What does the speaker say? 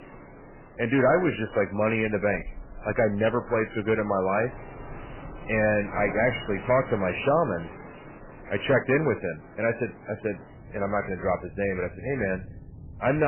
And dude, I was just like money in the bank. Like I never played so good in my life. And I actually talked to my shaman. I checked in with him, and I said, "I said, and I'm not going to drop his name, but I said, hey man, I'm